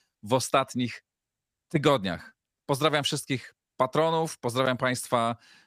w ostatnich tygodniach. Pozdrawiam wszystkich patronów, pozdrawiam państwa